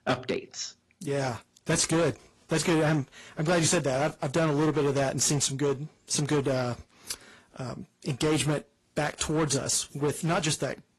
updates, yeah, that's good. That's good. i'm I'm glad you said that. i've I've done a little bit of that and seen some good some good uh, um, engagement back towards us with not just that